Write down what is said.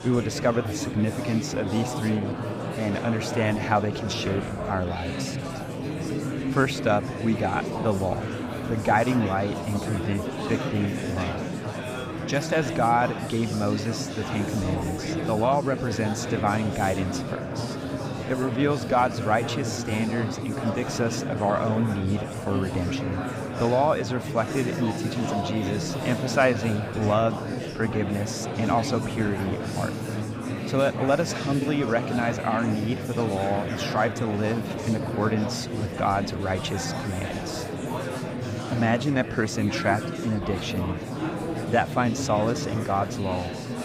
we will discover the significance of these three and understand how they can shape our lives. First up, we got the law, the guiding light and convicting love. Just as God gave Moses the Ten Commandments, the law represents divine guidance for us, it reveals God's righteous standards and convicts us of our own need for redemption. The law is reflected in the teachings of Jesus, emphasizing love, forgiveness, and also purity of heart. So let, let us humbly recognize our need for the law and strive to live in accordance with God's righteous commands. Imagine a person trapped in addiction that finds solace in God's law.